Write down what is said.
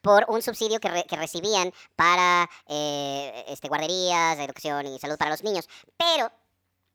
por un subsidio que, re, que recibían para eh, este, guarderías, educación y salud para los niños. Pero